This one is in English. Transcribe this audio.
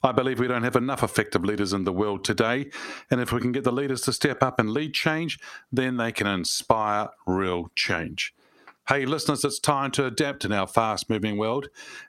I believe we don't have enough effective leaders in the world today, and if we can get the leaders to step up and lead change, then they can inspire real change. Hey, listeners, it's time to adapt in our fast-moving world,